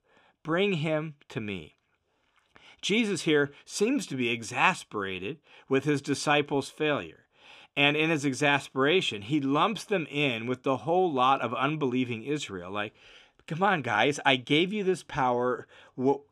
bring him to me jesus here seems to be exasperated with his disciples failure and in his exasperation he lumps them in with the whole lot of unbelieving israel like Come on, guys, I gave you this power.